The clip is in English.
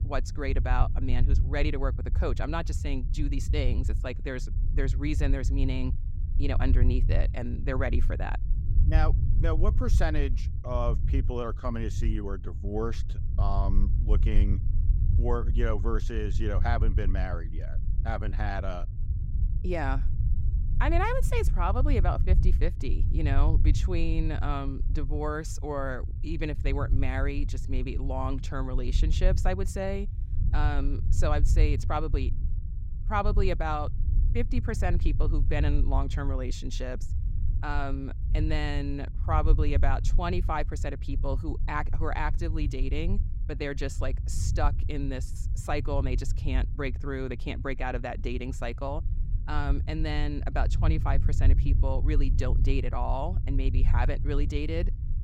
what's great about a man who's ready to work with a coach i'm not just saying do these things it's like there's there's reason there's meaning you know underneath it and they're ready for that now now, what percentage of people that are coming to see you are divorced um, looking or you know versus you know haven't been married yet haven't had a yeah i mean i would say it's probably about 50-50 you know between um, divorce or even if they weren't married just maybe long-term relationships i would say um, so i'd say it's probably probably about 50% of people who've been in long-term relationships um, and then probably about 25% of people who act, who are actively dating, but they're just like stuck in this cycle and they just can't break through. They can't break out of that dating cycle. Um, and then about 25% of people really don't date at all and maybe haven't really dated.